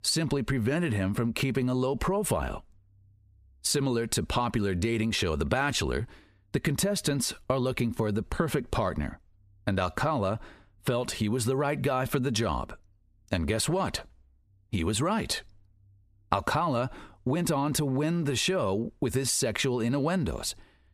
Simply prevented him from keeping a low profile. Similar to popular dating show The Bachelor, the contestants are looking for the perfect partner, and Alcala felt he was the right guy for the job. And guess what? He was right. Alcala went on to win the show with his sexual innuendos.